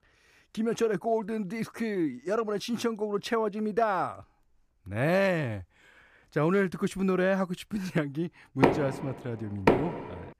김현철의 골든 디스크 여러분의 신청곡으로 채워집니다. 네. 자 오늘 듣고 싶은 노래 하고 싶은 이야기 문자 스마트 라디오 미니로